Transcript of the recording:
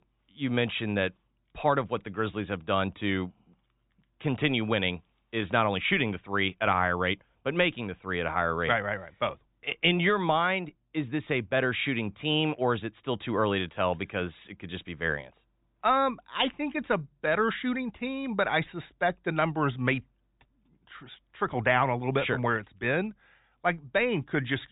you mentioned that part of what the Grizzlies have done to continue winning. Is not only shooting the three at a higher rate, but making the three at a higher rate. Right, right, right. Both. In your mind, is this a better shooting team, or is it still too early to tell because it could just be variance? Um, I think it's a better shooting team, but I suspect the numbers may tr- trickle down a little bit sure. from where it's been. Like Bain could just